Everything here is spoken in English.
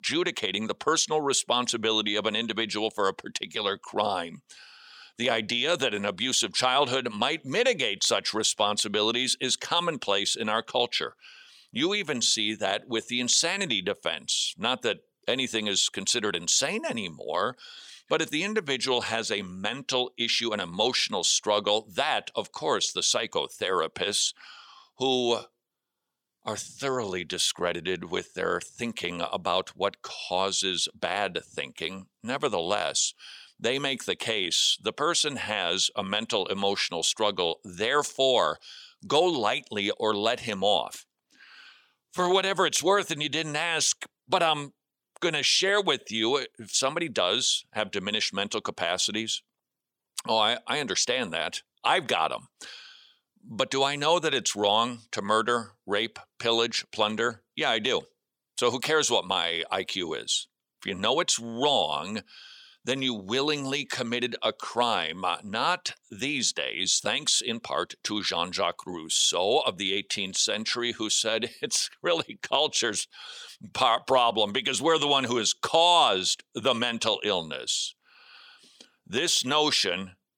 the personal responsibility of an individual for a particular crime. The idea that an abusive childhood might mitigate such responsibilities is commonplace in our culture. You even see that with the insanity defense. Not that anything is considered insane anymore, but if the individual has a mental issue, an emotional struggle, that, of course, the psychotherapists, who are thoroughly discredited with their thinking about what causes bad thinking, nevertheless, they make the case the person has a mental, emotional struggle, therefore go lightly or let him off. For whatever it's worth, and you didn't ask, but I'm going to share with you if somebody does have diminished mental capacities, oh, I, I understand that. I've got them. But do I know that it's wrong to murder, rape, pillage, plunder? Yeah, I do. So who cares what my IQ is? If you know it's wrong, then you willingly committed a crime. Not these days, thanks in part to Jean Jacques Rousseau of the 18th century, who said it's really culture's par- problem because we're the one who has caused the mental illness. This notion